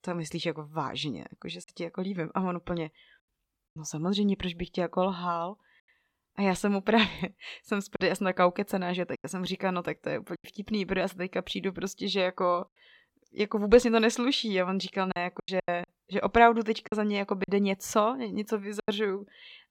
to myslíš jako vážně, jako, že se ti jako líbím. A on úplně, no samozřejmě, proč bych tě jako lhal? A já jsem opravdu, právě, jsem zprdy jasná že tak já jsem říkala, no tak to je úplně vtipný, protože já se teďka přijdu prostě, že jako, jako vůbec mě to nesluší. A on říkal, ne, jako že, opravdu teďka za mě jako by něco, něco vyzařu